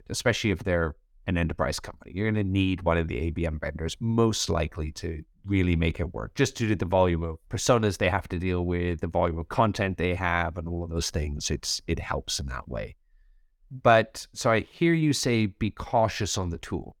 especially if they're an enterprise company. You're gonna need one of the ABM vendors most likely to really make it work. Just due to the volume of personas they have to deal with, the volume of content they have and all of those things. It's it helps in that way. But so I hear you say be cautious on the tool.